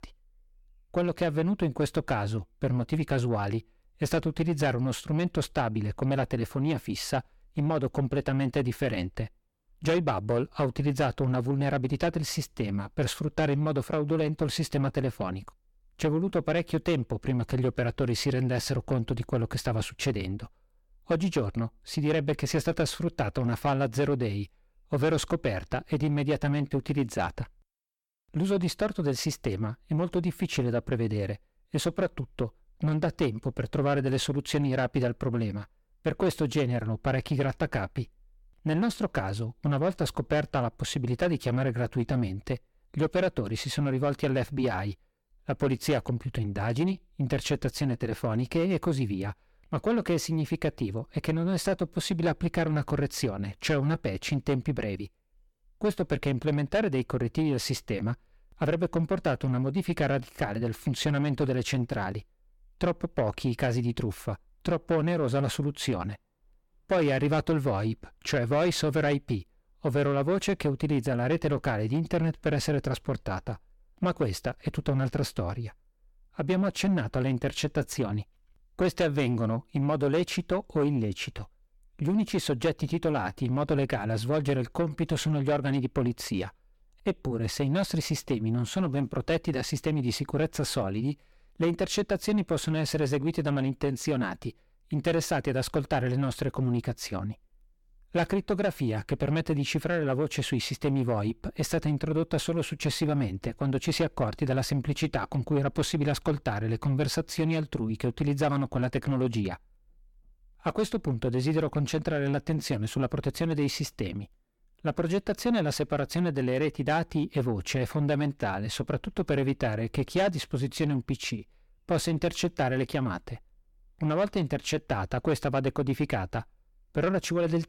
Quello che è avvenuto in questo caso, per motivi casuali, è stato utilizzare uno strumento stabile come la telefonia fissa in modo completamente differente. Joy Bubble ha utilizzato una vulnerabilità del sistema per sfruttare in modo fraudolento il sistema telefonico. C'è voluto parecchio tempo prima che gli operatori si rendessero conto di quello che stava succedendo. Oggigiorno si direbbe che sia stata sfruttata una falla zero day, ovvero scoperta ed immediatamente utilizzata. L'uso distorto del sistema è molto difficile da prevedere e soprattutto non dà tempo per trovare delle soluzioni rapide al problema, per questo generano parecchi grattacapi. Nel nostro caso, una volta scoperta la possibilità di chiamare gratuitamente, gli operatori si sono rivolti all'FBI, la polizia ha compiuto indagini, intercettazioni telefoniche e così via, ma quello che è significativo è che non è stato possibile applicare una correzione, cioè una patch, in tempi brevi. Questo perché implementare dei correttivi del sistema avrebbe comportato una modifica radicale del funzionamento delle centrali. Troppo pochi i casi di truffa, troppo onerosa la soluzione. Poi è arrivato il VoIP, cioè voice over IP, ovvero la voce che utilizza la rete locale di internet per essere trasportata. Ma questa è tutta un'altra storia. Abbiamo accennato alle intercettazioni. Queste avvengono in modo lecito o illecito. Gli unici soggetti titolati in modo legale a svolgere il compito sono gli organi di polizia. Eppure, se i nostri sistemi non sono ben protetti da sistemi di sicurezza solidi, le intercettazioni possono essere eseguite da malintenzionati, interessati ad ascoltare le nostre comunicazioni. La crittografia che permette di cifrare la voce sui sistemi VoIP è stata introdotta solo successivamente quando ci si è accorti della semplicità con cui era possibile ascoltare le conversazioni altrui che utilizzavano quella tecnologia. A questo punto desidero concentrare l'attenzione sulla protezione dei sistemi. La progettazione e la separazione delle reti dati e voce è fondamentale, soprattutto per evitare che chi ha a disposizione un PC possa intercettare le chiamate. Una volta intercettata, questa va decodificata. Per ora ci vuole del